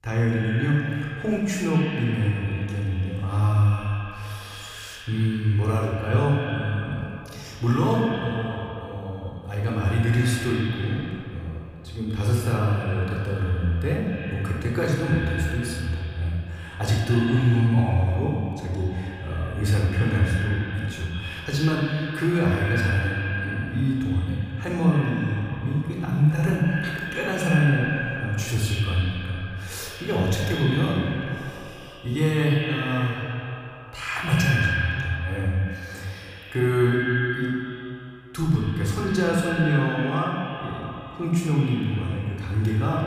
다이어리는요 홍춘옥 님의 얘기였는데요 아음 뭐라 할까요 음 물론 뭐 어, 아이가 말이 느릴 수도 있고 어, 지금 다섯 살 됐다 그러는데, 뭐, 그때까지도 못할 수도 있습니다. 예. 아직도 음음어로 자기, 어, 의사를 표현할 수도 있죠. 하지만 그 아이가 자라는 이, 이 동안에 할머님이 그 남다른 특별한 사랑을 어, 주셨을 거 아닙니까? 그러니까 어떻게 보면, 이게, 어, 다 마찬가지인 것 같아요. 예. 그, 이두 분, 그러니까 손자, 손녀와, 이, 홍춘용님과의 그 관계가